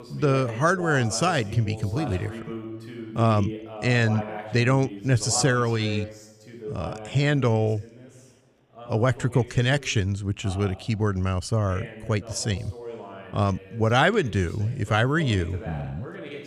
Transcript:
the hardware inside can be completely different. Um, and okay. they don't necessarily uh, handle electrical connections, which is what a keyboard and mouse are, quite the same. Um, what I would do if I were you mm-hmm.